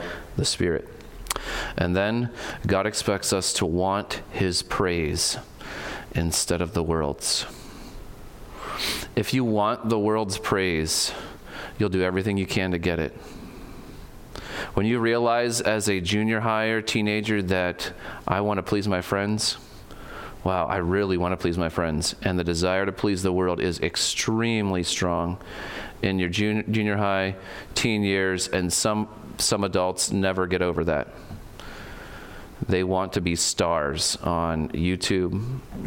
the Spirit. And then God expects us to want his praise instead of the world's. If you want the world's praise, you'll do everything you can to get it. When you realize as a junior high or teenager that I want to please my friends, wow, I really want to please my friends. And the desire to please the world is extremely strong in your jun- junior high, teen years, and some, some adults never get over that. They want to be stars on YouTube,